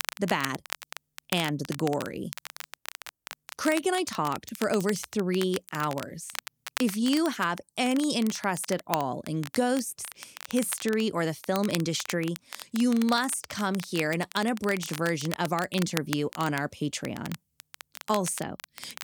the bad, and the gory. Craig and I talked for over three hours. If you have any interest at all in ghosts, history, or the film industry, you must come hear an unabridged version of our interview on our Patreon. Also,